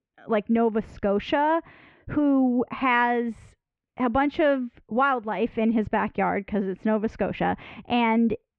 like Nova Scotia, who has a bunch of wildlife in his backyard because it's Nova Scotia and